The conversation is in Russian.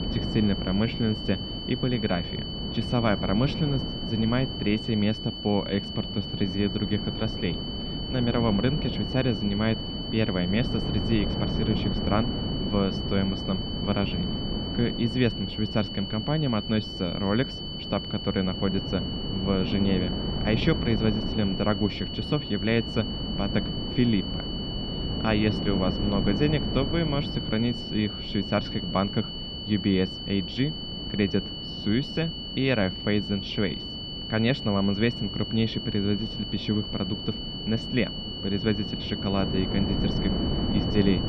в текстильной промышленности и полиграфии. Часовая промышленность занимает третье место по экспорту среди других отраслей. На мировом рынке Швейцария занимает первое место среди экспортирующих стран в стоимостном выражении. К известным швейцарским компаниям относится Rolex, штаб который находится в Женеве, а еще производителем дорогущих часов является паток Филиппа. А если у вас много денег, то вы можете хранить их в швейцарских банках UBS AG, Credit Suisse, и Raiffeisen Конечно, вам известен крупнейший производитель пищевых продуктов Nestle, производитель шоколада и кондитерских изделий